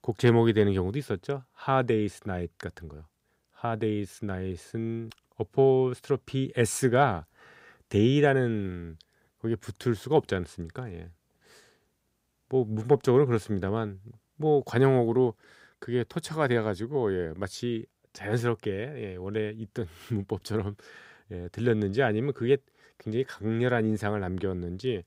곡 제목이 되는 경우도 있었죠 하데이스 나이트 같은 거요 하데이스 나이스는 어포스트로피 s s 가 데이라는 거기에 붙을 수가 없지 않습니까 예. 뭐 문법적으로 그렇습니다만 뭐 관용어로 그게 토착화 되어 가지고 예, 마치 자연스럽게 예, 원래 있던 문법처럼 예, 들렸는지 아니면 그게 굉장히 강렬한 인상을 남겼는지